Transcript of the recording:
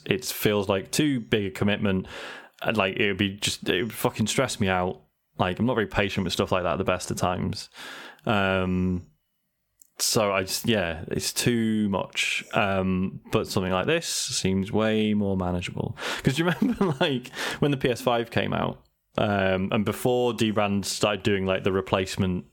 it feels like too big a commitment. Like it would be just, it would fucking stress me out. Like I'm not very patient with stuff like that at the best of times. um So I just, yeah, it's too much. um But something like this seems way more manageable. Because you remember like when the PS5 came out. Um, and before D Rand started doing like the replacement,